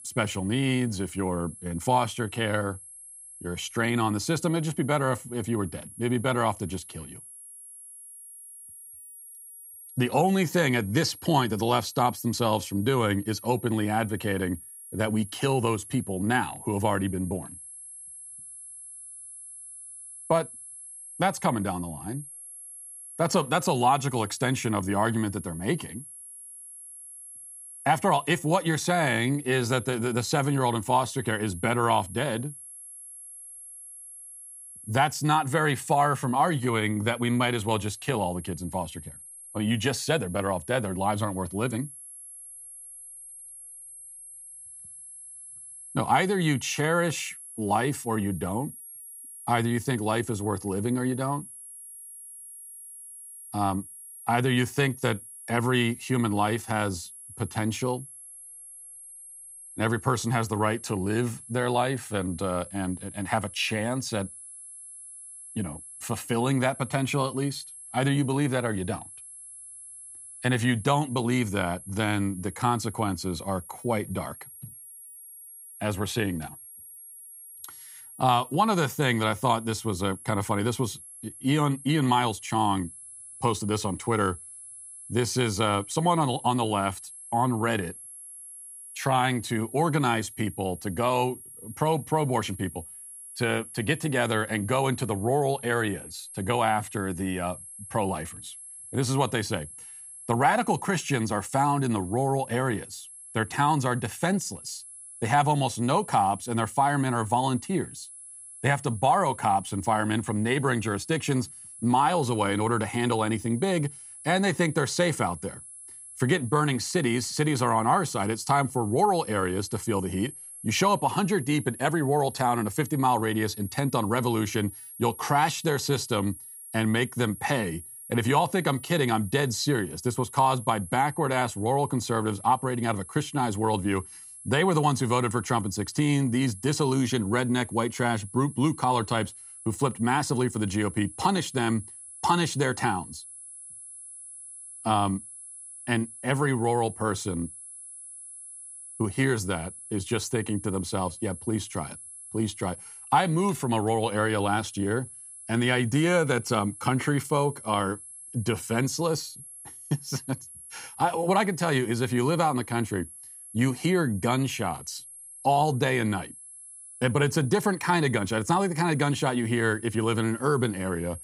special needs, if you're in foster care, you're a strain on the system, it'd just be better if, if you were dead. It'd be better off to just kill you. The only thing at this point that the left stops themselves from doing is openly advocating that we kill those people now who have already been born. But that's coming down the line. That's a, that's a logical extension of the argument that they're making. After all, if what you're saying is that the, the, the seven year old in foster care is better off dead, that's not very far from arguing that we might as well just kill all the kids in foster care. Well, you just said they're better off dead, their lives aren't worth living. No, either you cherish life or you don't. Either you think life is worth living, or you don't. Um, either you think that every human life has potential, and every person has the right to live their life and uh, and and have a chance at, you know, fulfilling that potential at least. Either you believe that, or you don't. And if you don't believe that, then the consequences are quite dark, as we're seeing now. Uh, one other thing that i thought this was uh, kind of funny, this was ian, ian miles chong posted this on twitter. this is uh, someone on, on the left on reddit trying to organize people to go pro, pro-abortion pro people to, to get together and go into the rural areas to go after the uh, pro-lifers. And this is what they say. the radical christians are found in the rural areas. their towns are defenseless. They have almost no cops and their firemen are volunteers. They have to borrow cops and firemen from neighboring jurisdictions miles away in order to handle anything big and they think they're safe out there. Forget burning cities, cities are on our side. It's time for rural areas to feel the heat. You show up a hundred deep in every rural town in a 50-mile radius intent on revolution, you'll crash their system and make them pay. And if you all think I'm kidding, I'm dead serious. This was caused by backward-ass rural conservatives operating out of a Christianized worldview they were the ones who voted for trump in 16 these disillusioned redneck white trash blue collar types who flipped massively for the gop punished them punish their towns um, and every rural person who hears that is just thinking to themselves yeah please try it please try it i moved from a rural area last year and the idea that um, country folk are defenseless what i can tell you is if you live out in the country you hear gunshots all day and night but it's a different kind of gunshot it's not like the kind of gunshot you hear if you live in an urban area